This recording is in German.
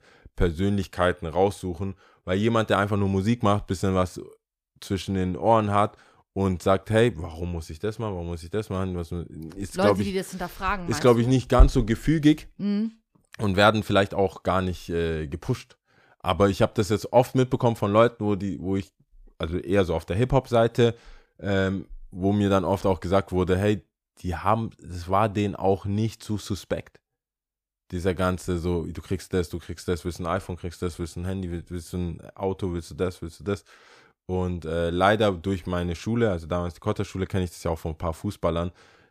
Persönlichkeiten raussuchen, weil jemand, der einfach nur Musik macht, ein bisschen was zwischen den Ohren hat. Und sagt, hey, warum muss ich das machen? Warum muss ich das machen? Ist glaube ich, die das hinterfragen, ist glaub ich du? nicht ganz so gefügig mhm. und werden vielleicht auch gar nicht äh, gepusht. Aber ich habe das jetzt oft mitbekommen von Leuten, wo die, wo ich, also eher so auf der Hip-Hop-Seite, ähm, wo mir dann oft auch gesagt wurde, hey, die haben, es war denen auch nicht zu so suspekt. Dieser ganze so, du kriegst das, du kriegst das, willst ein iPhone, kriegst das, willst ein Handy, willst, willst ein Auto, willst du das, willst du das. Und äh, leider durch meine Schule, also damals die Kotterschule, kenne ich das ja auch von ein paar Fußballern,